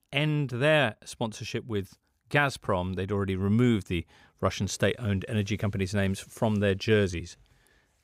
end their sponsorship with gazprom, they'd already removed the russian state-owned energy company's names from their jerseys